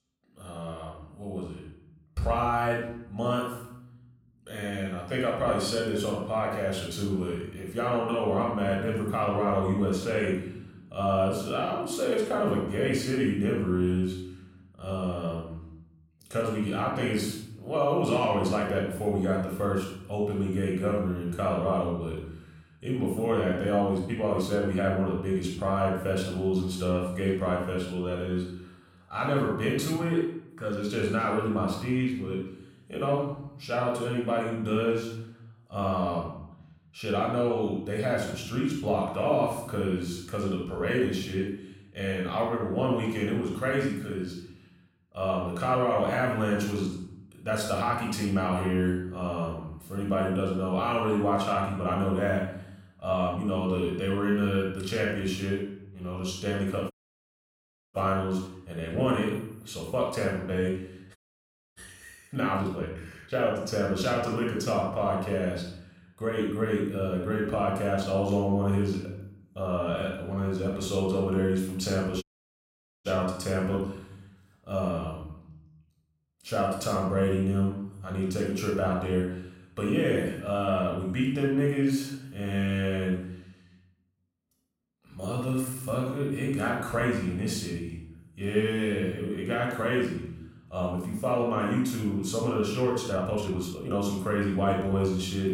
um, what was it? Pride Month. And I think I probably said this on a podcast or two. But if y'all don't know where I'm at, Denver, Colorado, USA uh so i would say it's kind of a gay city denver is um because we i think it's well it was always like that before we got the first openly gay governor in colorado but even before that they always people always said we had one of the biggest pride festivals and stuff gay pride festival that is i never been to it because it's just not really my steeds but you know shout out to anybody who does um Shit, I know they had some streets blocked off because cause of the parade and shit. And I remember one weekend it was crazy because, um, the Colorado Avalanche was—that's the hockey team out here. Um, for anybody who doesn't know, I don't really watch hockey, but I know that, um, you know the they were in the the championship, you know the Stanley Cup Finals, and they won it. So fuck Tampa Bay. nah, I'm just playing. Shout out to Tampa. Shout out to Liquor Talk Podcast great great uh great podcast I was on one of his uh one of his episodes over there he's from Tampa shout out to Tampa um shout out to Tom Brady and them I need to take a trip out there but yeah uh we beat them niggas and motherfucker it got crazy in this city yeah it got crazy um if you follow my youtube some of the shorts that I posted was you know some crazy white boys and shit